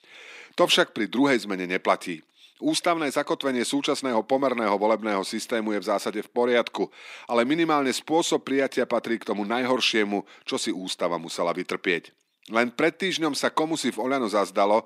To však pri druhej zmene neplatí. Ústavné zakotvenie súčasného pomerného volebného systému je v zásade v poriadku, ale minimálne spôsob prijatia patrí k tomu najhoršiemu, čo si ústava musela vytrpieť. Len pred týždňom sa komu si v Oľano zazdalo,